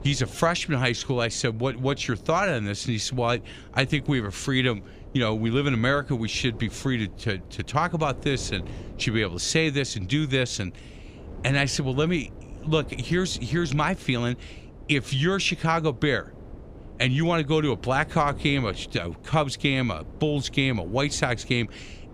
he's a freshman in high school. I said, "What? What's your thought on this?" And he said, "Well, I, I think we have a freedom. You know, we live in America. We should be free to, to to talk about this and should be able to say this and do this." And and I said, "Well, let me look. Here's here's my feeling." If you're a Chicago Bear and you want to go to a Blackhawk game, a Cubs game, a Bulls game, a White Sox game,